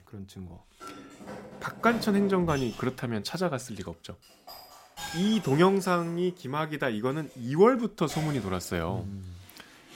그런 증거 박관천 행정관이 그렇다면 찾아갔을 리가 없죠 이 동영상이 기막이다 이거는 (2월부터) 소문이 돌았어요 음.